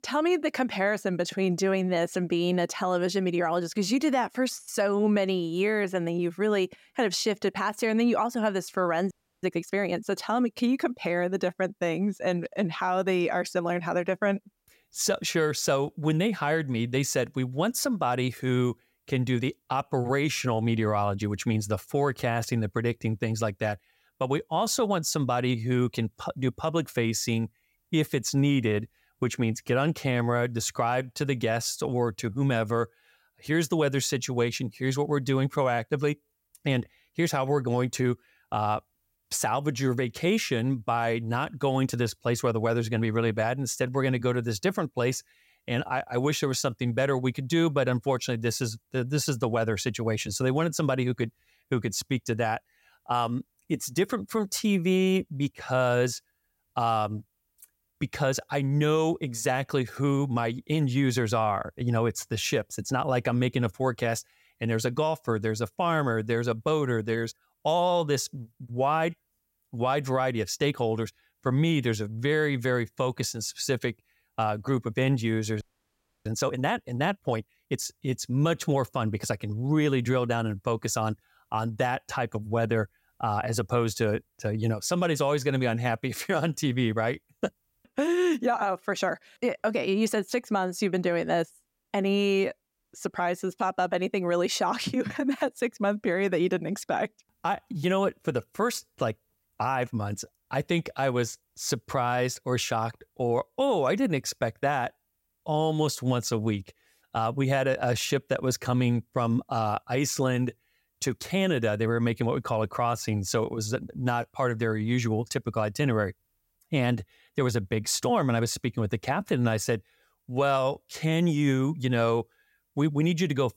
Tell me the comparison between doing this and being a television meteorologist because you did that for so many years and then you've really kind of shifted past here and then you also have this forensic experience. So tell me, can you compare the different things and and how they are similar and how they're different? So sure. So when they hired me, they said we want somebody who can do the operational meteorology, which means the forecasting, the predicting things like that. But we also want somebody who can pu- do public facing, if it's needed. Which means get on camera, describe to the guests or to whomever. Here's the weather situation. Here's what we're doing proactively, and here's how we're going to uh, salvage your vacation by not going to this place where the weather is going to be really bad. Instead, we're going to go to this different place. And I-, I wish there was something better we could do, but unfortunately, this is the- this is the weather situation. So they wanted somebody who could who could speak to that. Um, it's different from TV because, um, because I know exactly who my end users are. You know, it's the ships. It's not like I'm making a forecast. And there's a golfer, there's a farmer, there's a boater, there's all this wide, wide variety of stakeholders. For me, there's a very, very focused and specific uh, group of end users. And so, in that, in that point, it's it's much more fun because I can really drill down and focus on on that type of weather. Uh, as opposed to, to you know, somebody's always going to be unhappy if you're on TV, right? yeah, oh, for sure. It, okay, you said six months. You've been doing this. Any surprises pop up? Anything really shock you in that six month period that you didn't expect? I, you know, what for the first like five months, I think I was surprised or shocked or oh, I didn't expect that almost once a week. Uh, we had a, a ship that was coming from uh, Iceland to canada they were making what we call a crossing so it was not part of their usual typical itinerary and there was a big storm and i was speaking with the captain and i said well can you you know we, we need you to go